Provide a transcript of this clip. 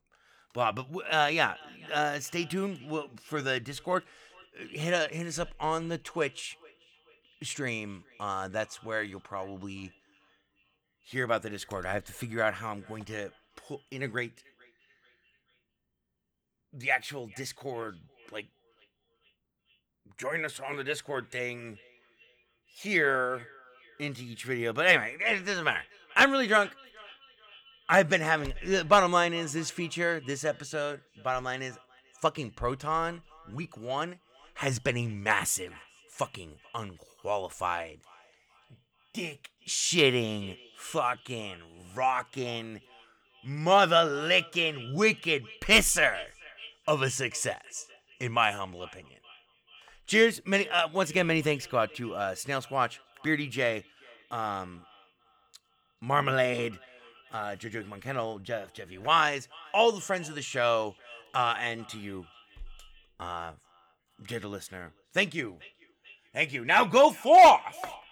blah. But uh, yeah, uh, stay tuned for the Discord. Hit, a, hit us up on the Twitch stream, uh, that's where you'll probably hear about the Discord, I have to figure out how I'm going to pu- integrate the actual Discord, like join us on the Discord thing here, into each video but anyway, it doesn't matter, I'm really drunk I've been having bottom line is, this feature, this episode bottom line is, fucking Proton, week one has been a massive, fucking unqualified, dick shitting, fucking rocking, mother licking, wicked pisser of a success, in my humble opinion. Cheers, many. Uh, once again, many thanks go out to uh, Snail Squatch, Beardy J, um, Marmalade, JoJo Jeff Jeffy Wise, all the friends of the show, and to you. Dear listener, thank you. Thank you. Now go forth